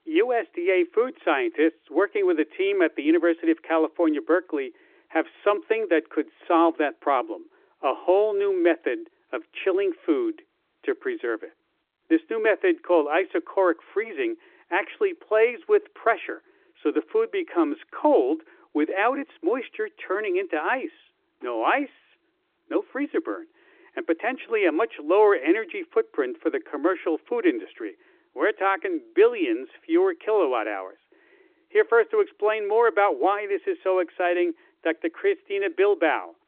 USDA food scientists working with a team at the University of California, Berkeley, have something that could solve that problem a whole new method of chilling food to preserve it. This new method called isochoric freezing. Actually plays with pressure, so the food becomes cold without its moisture turning into ice. No ice, no freezer burn, and potentially a much lower energy footprint for the commercial food industry. We're talking billions fewer kilowatt hours. Here first to explain more about why this is so exciting, Dr. Christina Bilbao,